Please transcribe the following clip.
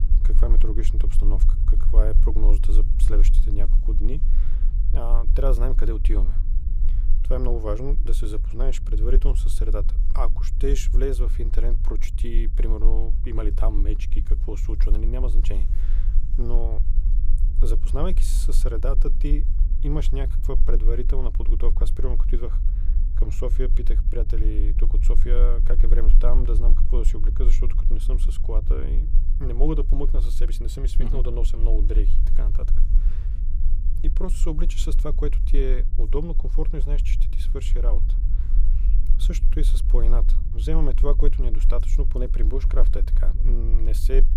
каква е метеорологичната обстановка, каква е прогнозата за следващите няколко дни. А, трябва да знаем къде отиваме. Това е много важно, да се запознаеш предварително със средата. Ако щеш влез в интернет, прочети, примерно, има ли там мечки, какво се случва, нали, няма значение. Но запознавайки се с средата, ти имаш някаква предварителна подготовка. Аз, примерно, като идвах към София. Питах приятели тук от София как е времето там, да знам какво да си облека, защото като не съм с колата и не мога да помъкна със себе си. Не съм и свикнал mm-hmm. да нося много дрехи и така нататък. И просто се обличаш с това, което ти е удобно, комфортно и знаеш, че ще ти свърши работа. Същото и с планината. Вземаме това, което ни е достатъчно, поне при бушкрафта е така. Не се